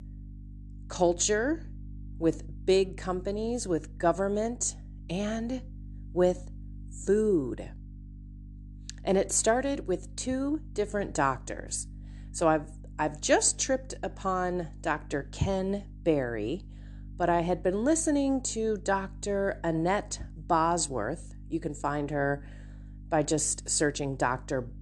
culture with big companies with government and with food and it started with two different doctors so i've, I've just tripped upon dr ken barry but i had been listening to dr annette bosworth you can find her by just searching dr